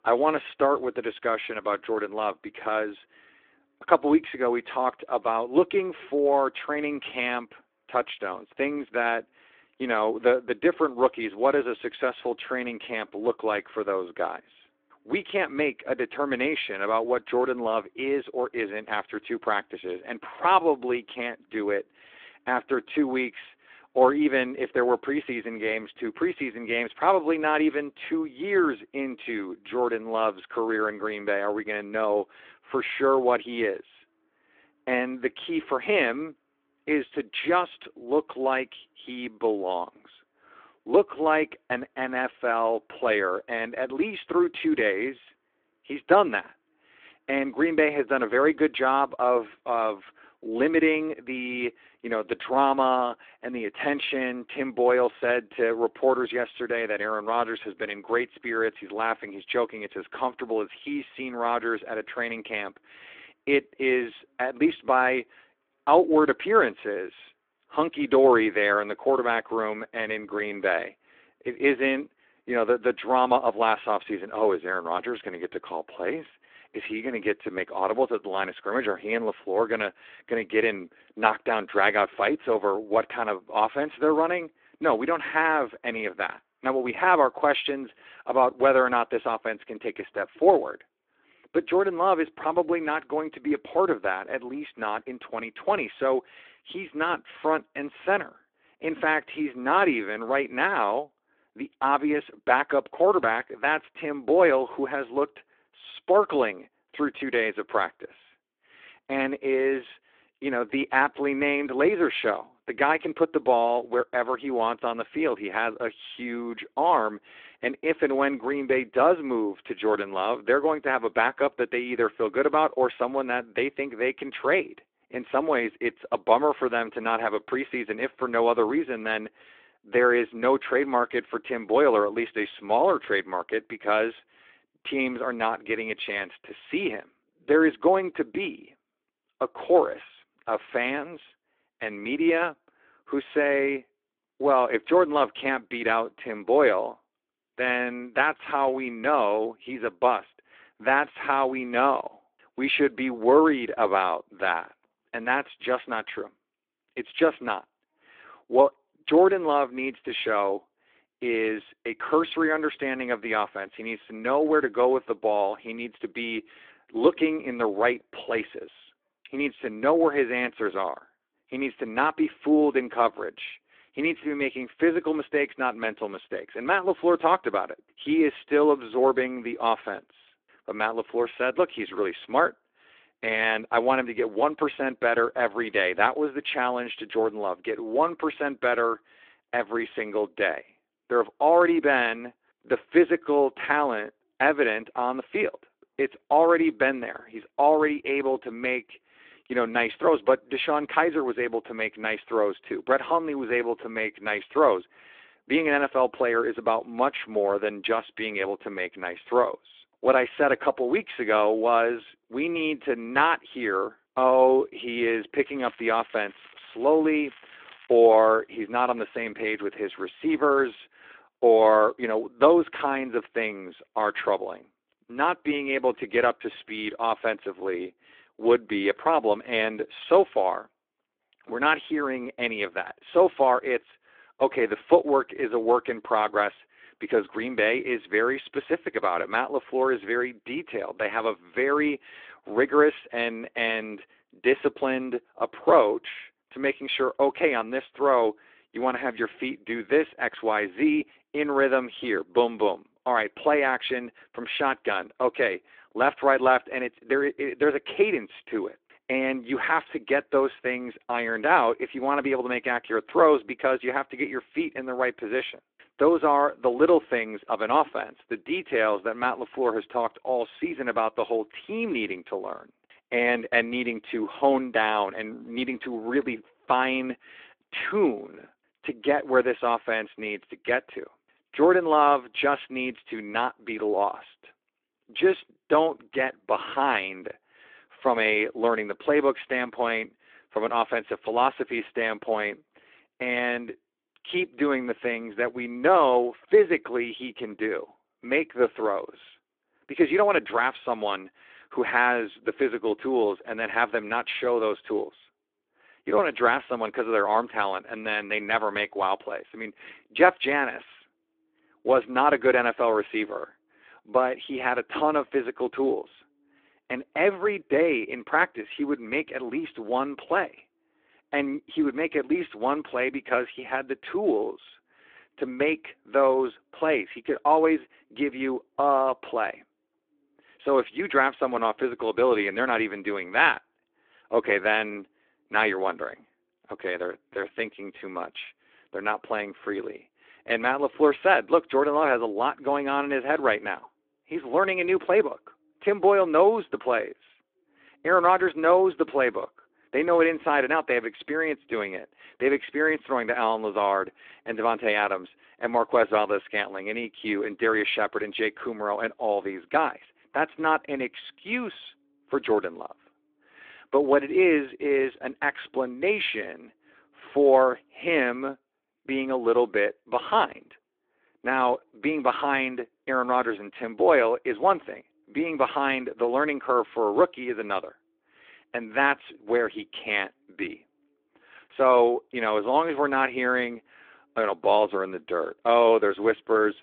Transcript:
i want to start with the discussion about jordan love because a couple weeks ago we talked about looking for training camp touchstones things that you know the the different rookies. What does a successful training camp look like for those guys? We can't make a determination about what Jordan Love is or isn't after two practices, and probably can't do it after two weeks, or even if there were preseason games. Two preseason games, probably not even two years into Jordan Love's career in Green Bay, are we going to know for sure what he is? And the key for him is to just look like he belongs. Look like an NFL player. And at least through two days, he's done that. And Green Bay has done a very good job of of limiting the, you know, the drama and the attention. Tim Boyle said to reporters yesterday that Aaron Rodgers has been in great spirits. He's laughing. He's joking. It's as comfortable as he's seen Rodgers at a training camp. It is at least by Outward appearances, hunky dory there in the quarterback room and in Green Bay. It isn't, you know, the, the drama of last offseason. Oh, is Aaron Rodgers going to get to call plays? Is he going to get to make audibles at the line of scrimmage? Are he and LaFleur going to going to get in knockdown, drag out fights over what kind of offense they're running? No, we don't have any of that. Now, what we have are questions about whether or not this offense can take a step forward. But Jordan Love is probably not going to be a part of that, at least not in 2020. So he's not front and center. In fact, he's not even right now the obvious backup quarterback. That's Tim Boyle, who has looked sparkling through two days of practice and is. You know the aptly named laser show. The guy can put the ball wherever he wants on the field. He has a huge arm. And if and when Green Bay does move to Jordan Love, they're going to have a backup that they either feel good about or someone that they think they can trade. In some ways, it's a bummer for them to not have a preseason if for no other reason than there is no trade market for Tim Boyle or at least a smaller trade market because teams are not getting a chance to see him. There is going to be. A chorus of fans and media who say, well, if Jordan Love can't beat out Tim Boyle, then that's how we know he's a bust. That's how we know. We should be worried about that. And that's just not true. It's just not. What Jordan Love needs to show is a cursory understanding of the offense. He needs to know where to go with the ball, he needs to be looking in the right places. He needs to know where his answers are. He needs to not be fooled in coverage. He needs to be making physical mistakes, not mental mistakes. And Matt LaFleur talked about it. He is still absorbing the offense. But Matt LaFleur said, look, he's really smart. And I want him to get 1% better every day. That was the challenge to Jordan Love get 1% better every single day. There have already been the physical talent evident on the field, it's already been there. He's already able to make. You know, nice throws, but Deshaun Kaiser was able to make nice throws too. Brett Hundley was able to make nice throws. Being an NFL player is about much more than just being able to make nice throws. What I said a couple weeks ago was we need to not hear, oh, he is picking up the offense slowly, or he's not on the same page with his receivers, or, you know, those kinds of things are troubling not being able to get up to speed offensively would be a problem and so far we're not hearing any of that. So far it's okay, the footwork is a work in progress because Green Bay is very specific about it. Matt LaFleur is very detailed. They have a very rigorous and and disciplined approach to making sure okay on this throw you want to have your feet do this XYZ in rhythm here. Boom boom. All right, play action from shotgun. Okay. Left, right, left and it's there it, there's a cadence to it. And you have to get those things ironed out if you want to be able to make accurate throws because you have to get your feet in the right position. Those are the little things of an offense, the details that Matt LaFleur has talked all season about the whole team needing to learn and and needing to hone down and needing to really fine tune to get where this offense needs to get to, Jordan Love just needs to not be lost. Just don't get behind from a learning the playbook standpoint, from an offensive philosophy standpoint, and keep doing the things that we know physically he can do. Make the throws. Because you don't want to draft someone who has the physical tools and then have them not show those tools. You don't want to draft someone because of their arm talent and then they never make wow plays. I mean, Jeff Janis was not a good NFL receiver, but he had a ton of physical tools. And every day in practice, he would make at least one play. And he would make at least one play because he had the tools to make those plays. He could always give you a play. So if you draft someone off physical ability and they're not even doing that, okay, then. Now you're wondering, okay, they're they're thinking too much. They're not playing freely. And Matt LaFleur said, look, Jordan Love has a lot going on in his head right now. He's learning a new playbook. Tim Boyle knows the plays. Aaron Rodgers knows the playbook. They know it inside and out. They have experience doing it. They have experience throwing to Alan Lazard and Devontae Adams and Marquez Valdez-Scantling and EQ and Darius Shepard and Jake Kumero and all these guys. That's not an excuse for Jordan Love. But what it is, is an explanation for him being a little bit behind. Now, being behind Aaron Rodgers and Tim Boyle is one thing, being behind the learning curve for a rookie is another. And that's where he can't be. So, you know, as long as we're not hearing, you know, balls are in the dirt, oh, there's whispers